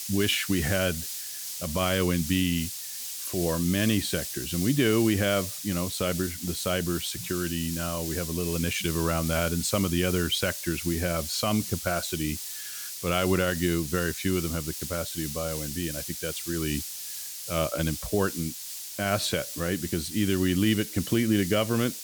wish we had a bio and b for many sectors and we do we have you know cyber the cyber security now we have a little initiative around that and some of the other sectors we have some capacity but i would argue very few of them have the capacity of bio and b and i think that's really uh, an important asset right because either we leave it completely to government